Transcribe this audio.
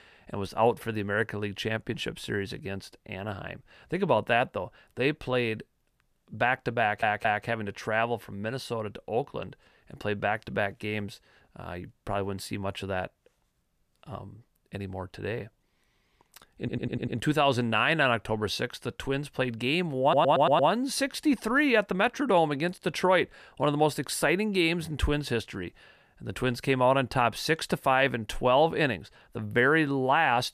and was out for the american league championship series against anaheim think about that though they played back-to-back having to travel from minnesota to oakland and play back-to-back games uh, you probably wouldn't see much of that um, anymore today in 2009 on october 6th the twins played game 163 at the metrodome against detroit one of the most exciting games in twins history and the Twins came out on top, six to five, in 12 innings, the very last